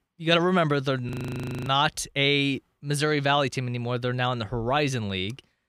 you got to remember they're not a Missouri Valley team anymore. They're now in the Horizon League.